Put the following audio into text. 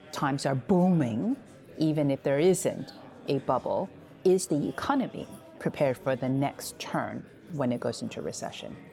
times are booming, even if there isn't a bubble, is the economy prepared for the next turn when it goes into recession?